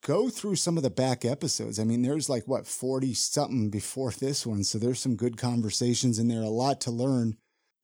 go through some of the back episodes i mean there's like what 40 something before this one so there's some good conversations in there a lot to learn